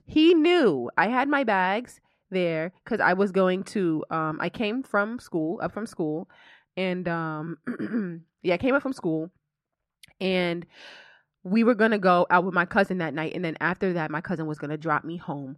he knew I had my bags there because I was going to. Um, I came from school, up from school, and um, yeah, I came up from school. And we were gonna go out with my cousin that night, and then after that, my cousin was gonna drop me home